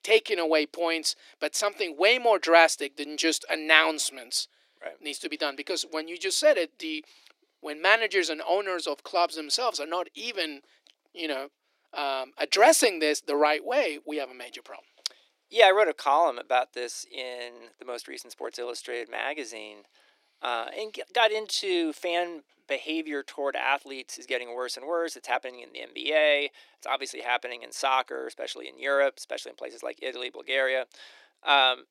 taking away points but something way more drastic than just announcements right. needs to be done because when you just said it the when managers and owners of clubs themselves are not even you know um, addressing this the right way we have a major problem yeah i wrote a column about this in the most recent sports illustrated magazine uh, and got into fan behavior toward athletes is getting worse and worse. It's happening in the NBA. It's obviously happening in soccer, especially in Europe, especially in places like Italy, Bulgaria. Um,